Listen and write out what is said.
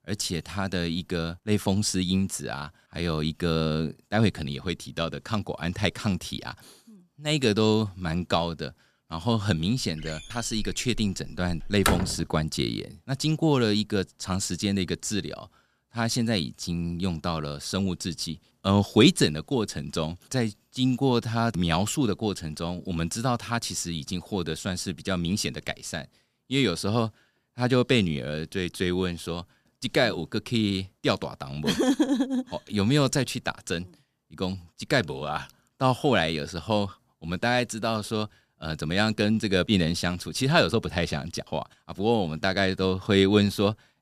而且它的一个类风湿因子啊，还有一个待会可能也会提到的抗果胺肽抗体啊，那个都蛮高的，然后很明显的，它是一个确定诊断类风湿关节炎。那经过了一个长时间的一个治疗。他现在已经用到了生物制剂。呃，回诊的过程中，在经过他描述的过程中，我们知道他其实已经获得算是比较明显的改善。因为有时候他就被女儿追追问说：“膝盖五个 K 吊打挡不？”有没有再去打针？一共膝盖不啊？到后来有时候我们大概知道说，呃，怎么样跟这个病人相处？其实他有时候不太想讲话啊。不过我们大概都会问说